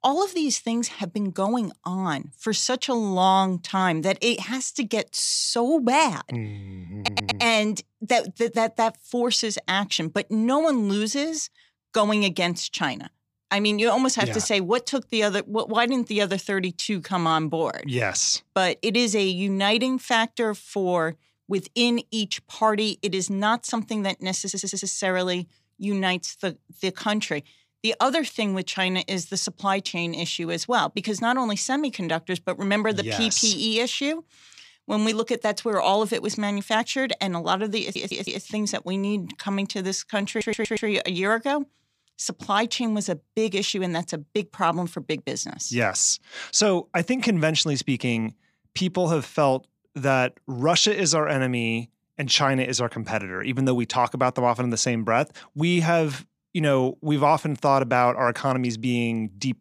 all of these things have been going on for such a long time that it has to get so bad mm-hmm. and that that, that that forces action, but no one loses going against China. I mean you almost have yeah. to say what took the other what, why didn't the other 32 come on board? Yes, but it is a uniting factor for within each party it is not something that necessarily unites the, the country. The other thing with China is the supply chain issue as well because not only semiconductors but remember the yes. PPE issue when we look at that, that's where all of it was manufactured and a lot of the things that we need coming to this country a year ago, Supply chain was a big issue, and that's a big problem for big business. Yes. So I think conventionally speaking, people have felt that Russia is our enemy and China is our competitor, even though we talk about them often in the same breath. We have, you know, we've often thought about our economies being